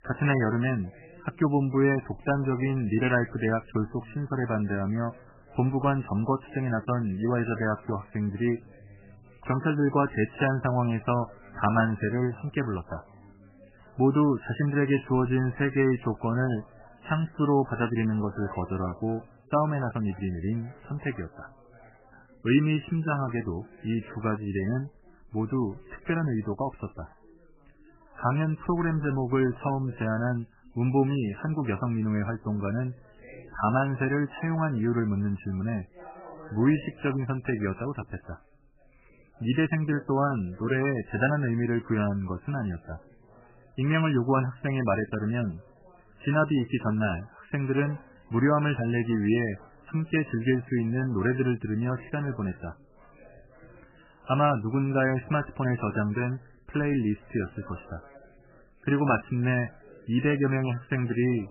같은 해 여름엔 학교 본부의 독단적인 미래라이프 대학 졸속 신설에 반대하며 본부관 점거투쟁에 나선 이화여자대학교 학생들이 경찰들과 대치한 상황에서 다만세를 함께 불렀다. 모두 자신들에게 주어진 세계의 조건을 상수로 받아들이는 것을 거절하고 싸움에 나선 이들이 내린 선택이었다 의미심장하게도 이두 가지 일에는 모두 특별한 의도가 없었다 강연 프로그램 제목을 처음 제안한 문보미 한국여성민우회 활동가는 다만세를 차용한 이유를 묻는 질문에 무의식적인 선택이었다고 답했다 이대생들 또한 노래에 대단한 의미를 부여한 것은 아니었다 익명을 요구한 학생의 말에 따르면 진압이 있기 전날 학생들은 무료함을 달래기 위해 함께 즐길 수 있는 노래들을 들으며 시간을 보냈다. 아마 누군가의 스마트폰에 저장된 플레이리스트였을 것이다. 그리고 마침내 200여 명의 학생들이